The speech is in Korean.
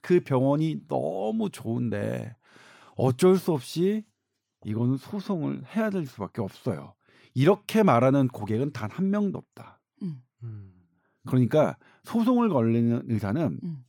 그 병원이 너무 좋은데. 어쩔 수 없이 이거는 소송을 해야 될 수밖에 없어요 이렇게 말하는 고객은 단한명도 없다 음. 음. 그러니까 소송을 걸리는 의사는 음.